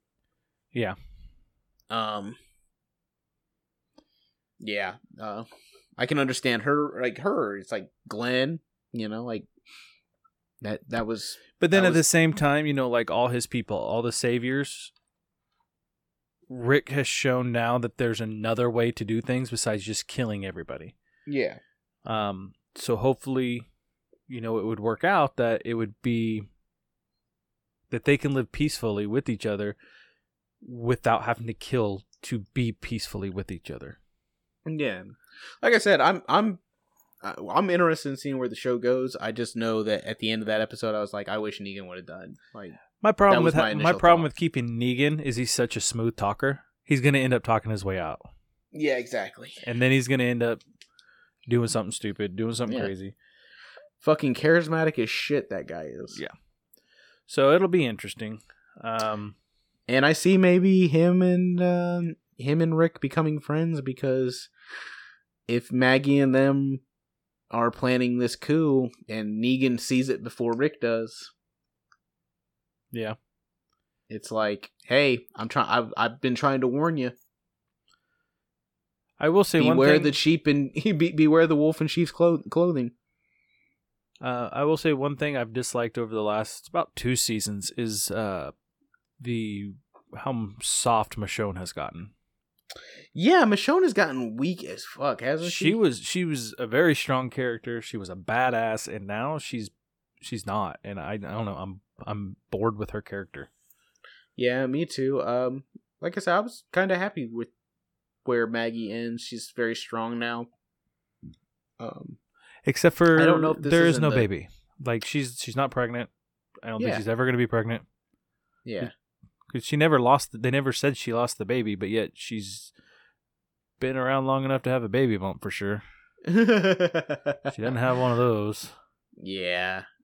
Yeah. Um. Yeah. Uh, I can understand her like her. It's like Glenn. You know, like that that was but then at was... the same time you know like all his people all the saviors rick has shown now that there's another way to do things besides just killing everybody yeah um so hopefully you know it would work out that it would be that they can live peacefully with each other without having to kill to be peacefully with each other and yeah. then like i said i'm i'm I'm interested in seeing where the show goes. I just know that at the end of that episode, I was like, "I wish Negan would have done like, my problem with ha- my, my problem talk. with keeping Negan is he's such a smooth talker. He's gonna end up talking his way out. Yeah, exactly. And then he's gonna end up doing something stupid, doing something yeah. crazy. Fucking charismatic as shit, that guy is. Yeah. So it'll be interesting. Um, and I see maybe him and uh, him and Rick becoming friends because if Maggie and them are planning this coup, and Negan sees it before Rick does yeah it's like hey i'm trying i've I've been trying to warn you I will say wear thing- the sheep in- and Be- beware the wolf and sheep's clo- clothing uh I will say one thing I've disliked over the last it's about two seasons is uh the how soft Michonne has gotten. Yeah, Michonne has gotten weak as fuck, hasn't she? She was she was a very strong character. She was a badass, and now she's she's not. And I, I don't know. I'm I'm bored with her character. Yeah, me too. Um, like I said, I was kind of happy with where Maggie ends. She's very strong now. Um, except for I don't know if this There is no the... baby. Like she's she's not pregnant. I don't yeah. think she's ever gonna be pregnant. Yeah. It's Cause she never lost. The, they never said she lost the baby, but yet she's been around long enough to have a baby bump for sure. she doesn't have one of those. Yeah,